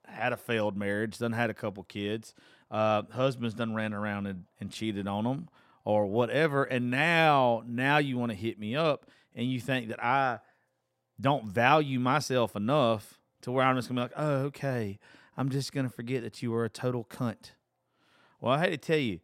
had a failed marriage, done had a couple kids, uh, husbands done ran around and, and cheated on them or whatever. And now, now you want to hit me up and you think that I don't value myself enough to where I'm just going to be like, oh, okay, I'm just going to forget that you were a total cunt. Well, I hate to tell you,